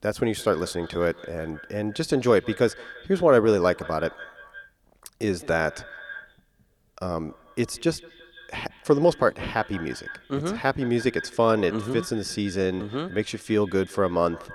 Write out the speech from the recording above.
That's when you start listening to it, and, and just enjoy it. Because here's what I really like about it: is that um, it's just ha- for the most part happy music. Mm-hmm. It's happy music. It's fun. It mm-hmm. fits in the season. Mm-hmm. It makes you feel good for a month.